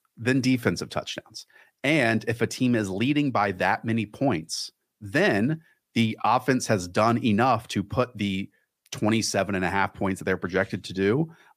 than defensive touchdowns. And if a team is leading by that many points, then the offense has done enough to put the 27 and a half points that they're projected to do